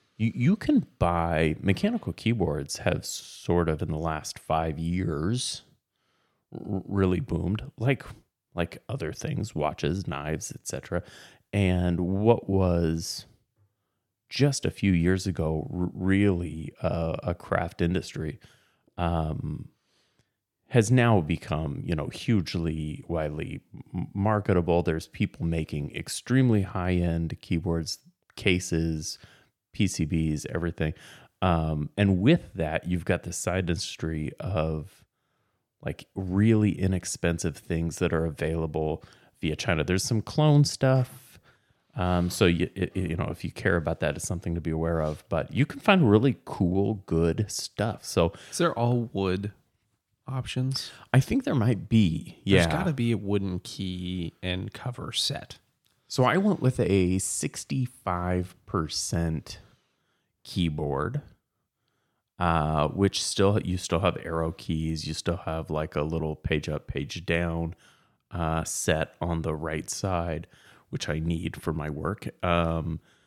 you, you can buy mechanical keyboards have sort of in the last five years really boomed like like other things watches knives etc and what was just a few years ago really uh, a craft industry um has now become you know hugely widely marketable there's people making extremely high end keyboards cases pcbs everything um and with that you've got the side industry of like, really inexpensive things that are available via China. There's some clone stuff. Um, so, you, you know, if you care about that, it's something to be aware of. But you can find really cool, good stuff. So, is there all wood options? I think there might be. There's yeah. There's got to be a wooden key and cover set. So, I went with a 65% keyboard. Uh, which still, you still have arrow keys. You still have like a little page up, page down uh, set on the right side, which I need for my work. Um,